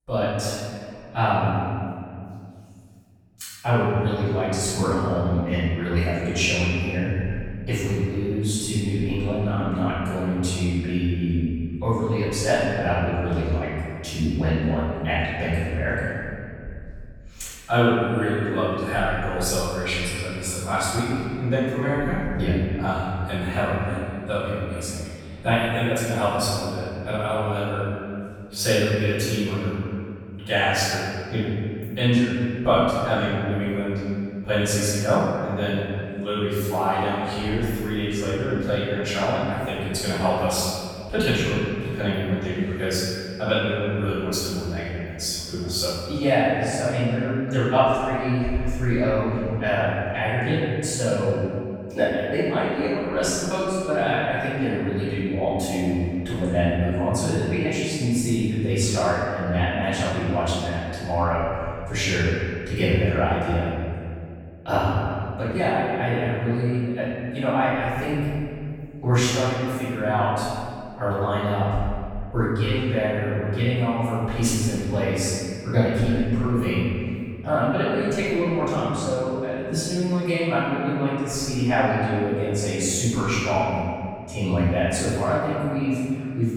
but um, I would really like to score at home and really have a good showing here. If we lose to New England, I'm not going to be overly upset, but I would really like to win one at Bank of America. I would really love to have a goal celebration since I missed it last week in Bank of America. Yeah, um, and have a win—that would be amazing. And I, I think that's going to help us a little bit. I don't, don't want to ever say that we beat a team when they're gassed or you know injured, but having New England play in the CCL and then literally fly down here three days later and play here in Charlotte—I think it's going to help us potentially, depending on what they do, because. I bet New England really wants to win that game against Pumas. So yeah, this—I mean—they're—they're they're up three, three zero and aggregate. So they might be able to rest some folks, but I, I think they really do want to to win that and move on. So it'd be interesting to see who they start in that match. I'll be watching that tomorrow for sure to get a better idea. Um, but yeah, i, I, I really, I, you know, I, I think we're starting to figure out our lineup. We're getting better. We're getting all of our pieces in place. We're going to keep improving, uh, but it may take a little more time. So uh, this New England game, I'd really like to see how we do against a super strong team like that. So far, I think we've we've